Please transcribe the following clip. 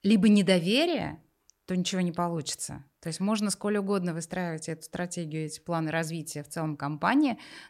либо недоверие, то ничего не получится. То есть можно сколь угодно выстраивать эту стратегию, эти планы развития в целом компании,